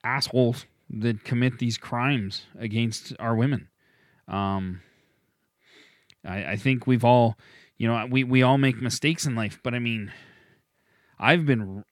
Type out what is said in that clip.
assholes that commit these crimes against our women. Um, I, I think we've all, you know, we, we all make mistakes in life. But I mean, I've been,